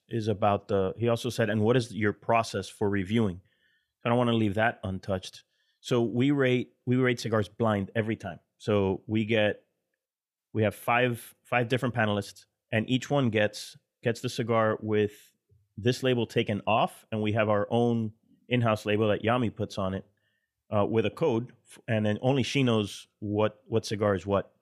is about the. Uh, he also said, "And what is your process for reviewing?" I don't want to leave that untouched. So we rate we rate cigars blind every time. So we get we have five five different panelists, and each one gets gets the cigar with this label taken off, and we have our own in house label that Yami puts on it uh, with a code, and then only she knows what what cigar is what.